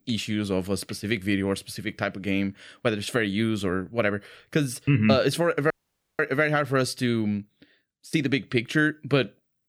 issues of a specific video or specific type of game, whether it's fair use or whatever. Because mm-hmm. uh, it's for very very hard for us to see the big picture. But